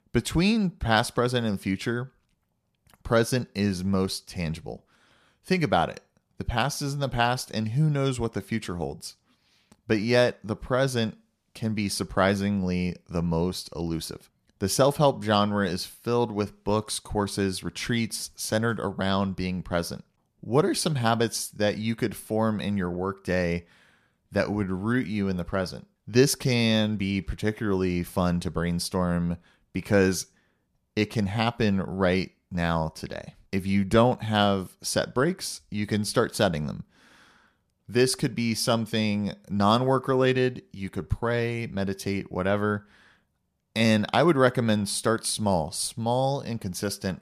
Between past, present, and future, present is most tangible. Think about it the past is in the past and who knows what the future holds but yet the present can be surprisingly the most elusive the self-help genre is filled with books courses retreats centered around being present what are some habits that you could form in your workday that would root you in the present this can be particularly fun to brainstorm because it can happen right now today if you don't have set breaks you can start setting them this could be something non-work related you could pray meditate whatever and i would recommend start small small and consistent